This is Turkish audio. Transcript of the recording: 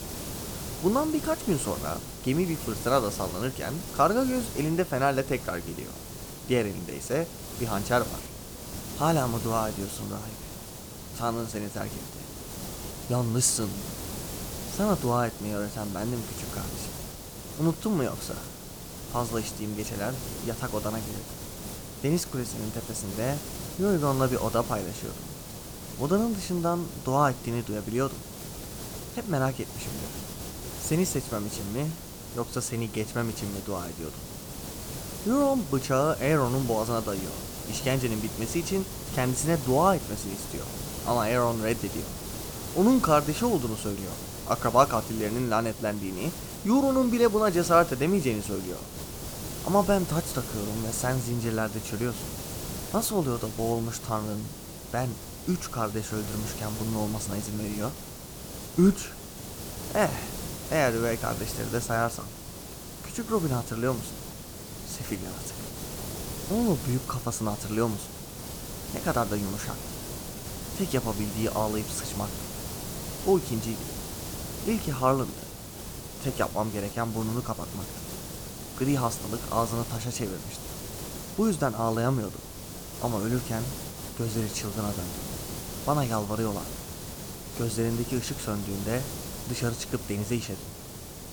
Bundan birkaç gün sonra gemi bir fırtına da sallanırken karga göz elinde fenerle tekrar geliyor. Diğer elinde ise bir hançer var. Hala mı dua ediyorsun Raip? Tanrın seni terk etti. Yanlışsın. Sana dua etmeyi öğreten bendim küçük kardeşim. Unuttun mu yoksa? Fazla içtiğim geceler yatak odana gelirdim. Deniz kulesinin tepesinde Yorgan'la bir oda paylaşıyordum. Odanın dışından dua ettiğini duyabiliyordum. Hep merak etmişimdir. Seni seçmem için mi yoksa seni geçmem için mi dua ediyordun? Euron bıçağı Aeron'un boğazına dayıyor. İşkencenin bitmesi için kendisine dua etmesini istiyor. Ama Aeron reddediyor. Onun kardeşi olduğunu söylüyor. Akraba katillerinin lanetlendiğini, Euron'un bile buna cesaret edemeyeceğini söylüyor. Ama ben taç takıyorum ve sen zincirlerde çürüyorsun. Nasıl oluyor da boğulmuş tanrın ben üç kardeş öldürmüşken bunun olmasına izin veriyor? Üç? Eh, eğer üvey kardeşleri de sayarsan. Küçük Robin'i hatırlıyor musun? Sefil yaratık. Onun o büyük kafasını hatırlıyor musun? Ne kadar da yumuşaktı. Tek yapabildiği ağlayıp sıçmaktı. O ikinciydi. İlki Harlan'dı. Tek yapmam gereken burnunu kapatmaktı. Gri hastalık ağzını taşa çevirmişti. Bu yüzden ağlayamıyordu. Ama ölürken gözleri çılgına döndü. Bana yalvarıyorlardı. Gözlerindeki ışık söndüğünde dışarı çıkıp denize işedim.